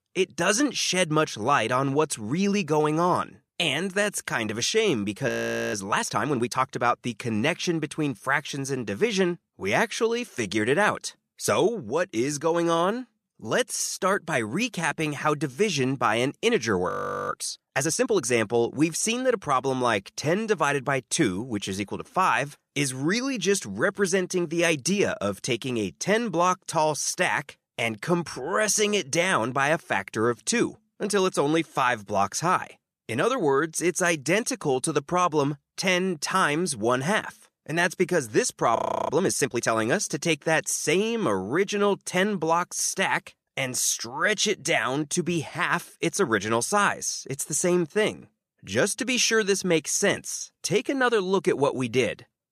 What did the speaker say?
it doesn't shed much light on what's really going on. And that's kind of a shame, because last time when we talked about the connection between fractions and division, we actually figured it out. So, what is going on? Let's start by recapping how division by an integer works. As a simple example, we've seen that a problem like 10 divided by 2, which is equal to 5, is really just representing the idea of taking a 10 block tall stack and compressing it down by a factor of 2, until it's only 5 blocks high in other words it's identical to the problem 10 times 1 half and that's because this problem is simply telling us to take that same original 10 block stack and stretch it down to be half its original size it's the same thing just to be sure this makes sense take another look at what we did